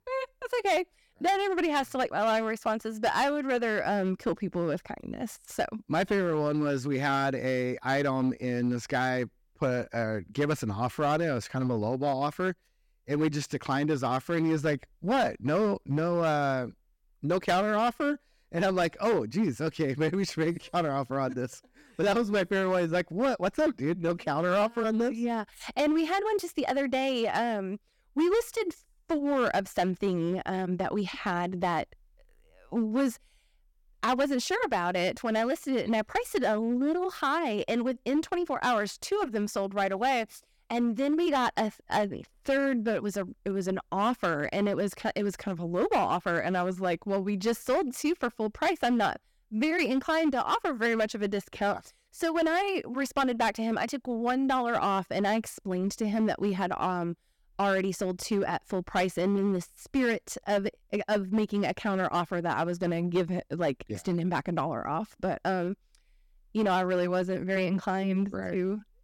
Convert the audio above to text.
that's okay not everybody has to like my long responses, but I would rather um kill people with kindness. So my favorite one was we had a item, and this guy put a, uh, gave us an offer on it. It was kind of a lowball offer, and we just declined his offer. And he was like, "What? No, no, uh no counter offer?" And I'm like, "Oh, geez, okay, maybe we should make a counter offer on this." but that was my favorite one. He's like, "What? What's up, dude? No counter offer on this?" Yeah, and we had one just the other day. Um, We listed of something um that we had that was I wasn't sure about it when I listed it and I priced it a little high and within 24 hours two of them sold right away and then we got a, a third but it was a it was an offer and it was it was kind of a lowball offer and I was like well we just sold two for full price I'm not very inclined to offer very much of a discount so when I responded back to him I took one dollar off and I explained to him that we had um, already sold two at full price and in the spirit of of making a counter offer that I was going to give like yeah. extend him back a dollar off but um you know I really wasn't very inclined right. to